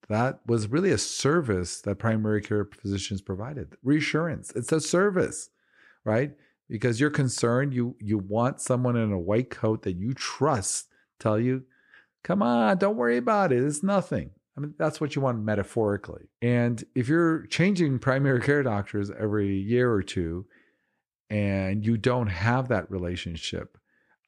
that was really a service that primary care physicians provided reassurance. It's a service, right? Because you're concerned, you, you want someone in a white coat that you trust tell you, come on, don't worry about it. It's nothing. I mean, that's what you want metaphorically. And if you're changing primary care doctors every year or two and you don't have that relationship,